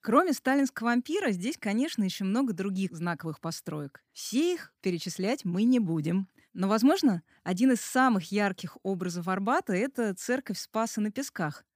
Кроме сталинского вампира, здесь, конечно, еще много других знаковых построек. Все их перечислять мы не будем. Но, возможно, один из самых ярких образов Арбата — это церковь Спаса на Песках,